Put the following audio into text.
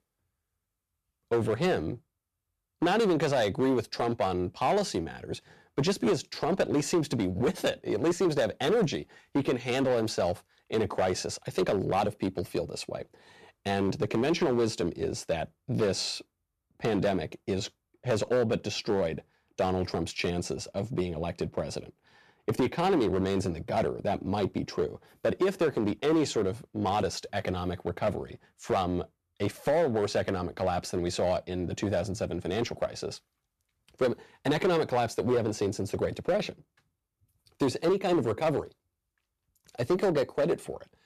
over him. not even because i agree with trump on policy matters, but just because trump at least seems to be with it. he at least seems to have energy. he can handle himself in a crisis. I think a lot of people feel this way. And the conventional wisdom is that this pandemic is has all but destroyed Donald Trump's chances of being elected president. If the economy remains in the gutter, that might be true. But if there can be any sort of modest economic recovery from a far worse economic collapse than we saw in the 2007 financial crisis, from an economic collapse that we haven't seen since the Great Depression. If there's any kind of recovery I think he'll get credit for it.